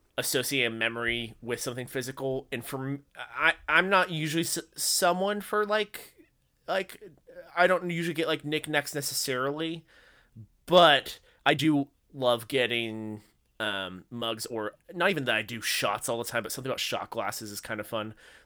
associating memory with something physical. And for I I'm not usually s- someone for like like I don't usually get like knickknacks necessarily, but I do love getting. Um, mugs, or not even that I do shots all the time, but something about shot glasses is kind of fun.